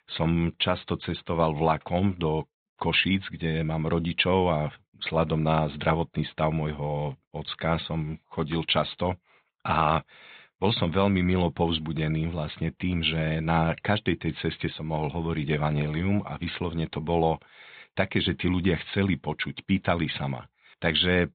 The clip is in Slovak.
som často cestoval vlakom do Košíc, kde mám rodičov a sladom na zdravotný stav mojho ocka som chodil často a bol som veľmi milo povzbudený vlastne tým, že na každej tej ceste som mohol hovoriť Evangelium a vyslovne to bolo, Také, že tí ľudia chceli počuť, pýtali sa ma. Takže